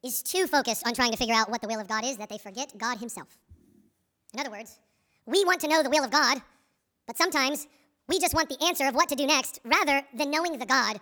is too focused on trying to figure out what the will of God is that they forget God Himself. In other words, we want to know the will of God, but sometimes we just want the answer of what to do next rather than knowing the God.